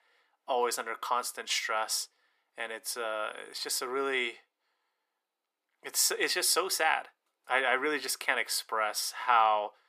always under constant stress. And it's uh, it's just a really it's it's just so sad. I, I really just can't express how